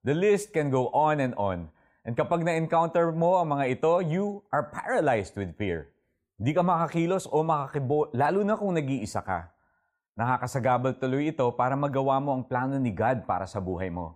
The list can go on and on. At kapag na-encounter mo ang mga ito, you are paralyzed with fear. Hindi ka makakilos o makakibo lalo na kung nag-iisa ka. Nakakasagabal tuloy ito para magawa mo ang plano ni God para sa buhay mo.